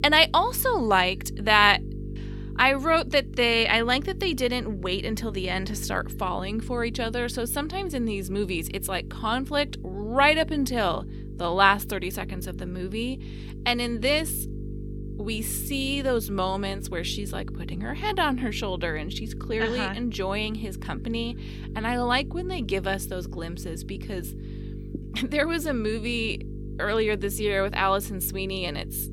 and I also liked that I wrote that they. I like that they didn't wait until the end to start falling for each other. So sometimes in these movies, it's like conflict right up until the last thirty seconds of the movie. And in this, we see those moments where she's like putting her head on her shoulder, and she's clearly uh-huh. enjoying his company. And I like when they give us those glimpses because there was a movie earlier this year with Allison and Sweeney, and it's.